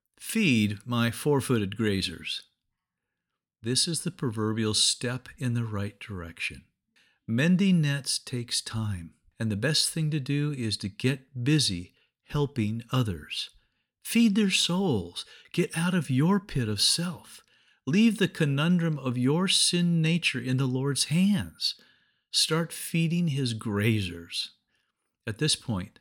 feed my four-footed grazers. This is the proverbial step in the right direction. Mending nets takes time, and the best thing to do is to get busy helping others. Feed their souls. Get out of your pit of self. Leave the conundrum of your sin nature in the Lord's hands. Start feeding his grazers. At this point,